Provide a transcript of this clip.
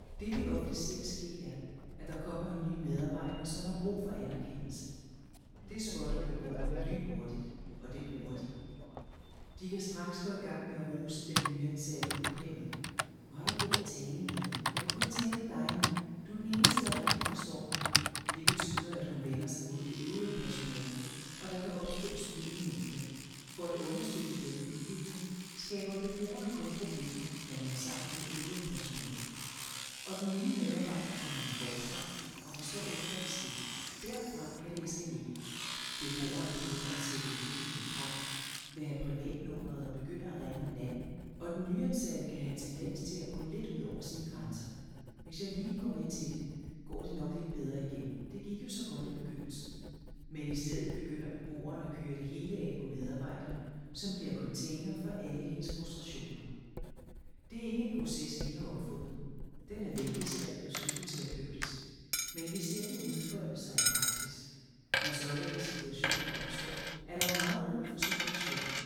Det vi ofte ser ske er, at der kommer en ny medarbejder, som har brug for anerkendelse. Det spotter beboerne lynhurtigt, og det bruger de. De kan straks gå i gang med at rose den nyansatte uhemmet. Hvor er du god at tale med? Jeg vil kun tale med dig nu. Du er den eneste, der rigtig forstår mig. Det betyder, at hun vender sig mod det øvrige personale, og der kan opstå splid imellem dem. For at understøtte denne udvikling skaber beboeren kun problemer, når hun er sammen med det øvrige personale og den nye medarbejder tager hende i forsvar og forstår ikke, hvad der sker. Derfra kan det eskalere. Beboeren begynder at sætte urimelige krav, vil have privatnummeret og begynder at ringe om natten, og den nye ansatte kan have tendens til at gå lidt ud over sine grænser. Hvis jeg lige går med til det, går det nok lidt bedre igen. Det gik jo så godt i begyndelsen. Men i stedet begynder beboeren at køre det hele af på medarbejderen, som bliver container for alle hendes frustrationer. Det er ikke en proces, vi har opfundet. Den er velbeskrevet psykoterapeutisk, men vi ser den udfolde sig i praksis. Når sådanne situationer opstår, er der meget brug for supervision,